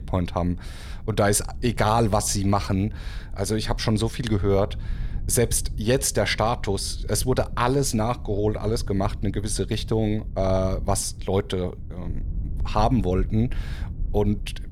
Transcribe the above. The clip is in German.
haben. Und da ist egal, was sie machen. Also ich habe schon so viel gehört. Selbst jetzt der Status, es wurde alles nachgeholt, alles gemacht, eine gewisse Richtung, äh, was Leute äh, haben wollten. Und